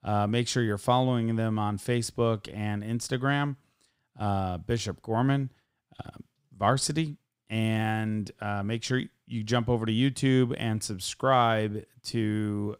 uh, make sure you're following them on Facebook and Instagram. Uh, Bishop Gorman uh, Varsity, and uh, make sure. You- you jump over to YouTube and subscribe to